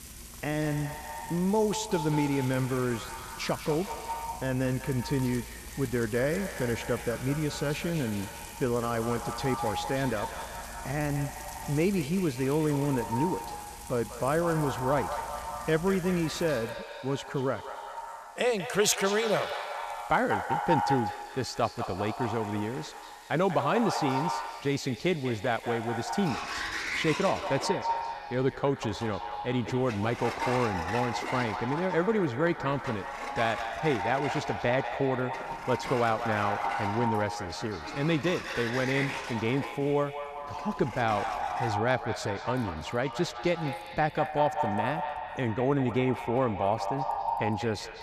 And most of the media members, Chuckled and then continued with their day. Finished up that media session, and Bill and I went to tape our stand up. And maybe he was the only one that knew it, but Byron was right. Everything he said was correct. And Chris Carino. Byron, they've been through this stuff with the Lakers over the years. I know behind the scenes, Jason Kidd was that way with his teammates. Shake it off. That's it. The other coaches, you know, Eddie Jordan, Michael Corrin, Lawrence Frank. I mean, everybody was very confident. That, hey, that was just a bad quarter. Let's go out now and win the rest of the series. And they did. They went in in game four. Talk about, as Raph would say, onions, right? Just getting back up off the mat and going into game four in Boston and just